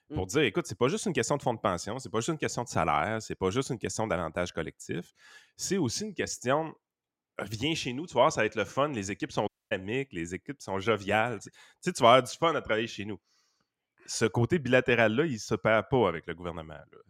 pour mmh. dire, écoute, c'est pas juste une question de fonds de pension, c'est pas juste une question de salaire, c'est pas juste une question d'avantage collectif, c'est aussi une question, viens chez nous, tu vas ça va être le fun, les équipes sont dynamiques, les équipes sont joviales, tu, sais, tu vas avoir du fun à travailler chez nous. Ce côté bilatéral-là, il se perd pas avec le gouvernement. Là.